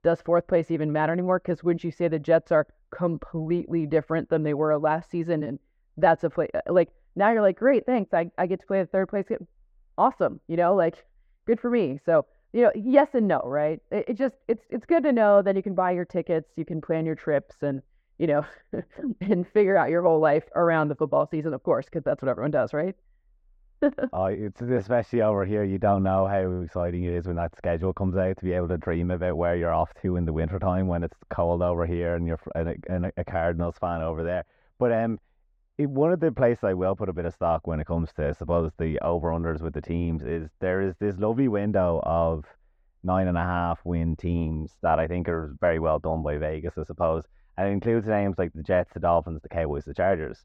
does fourth place even matter anymore? Cause wouldn't you say the Jets are completely different than they were last season and that's a play like now you're like great, thanks. I, I get to play the third place game, awesome. You know, like good for me. So you know, yes and no, right? It, it just it's it's good to know that you can buy your tickets, you can plan your trips, and you know, and figure out your whole life around the football season, of course, because that's what everyone does, right? Oh, uh, it's especially over here. You don't know how exciting it is when that schedule comes out to be able to dream about where you're off to in the wintertime when it's cold over here and you're and a, and a Cardinals fan over there, but um. One of the places I will put a bit of stock when it comes to I suppose the over unders with the teams is there is this lovely window of nine and a half win teams that I think are very well done by Vegas, I suppose. And it includes names like the Jets, the Dolphins, the Cowboys, the Chargers.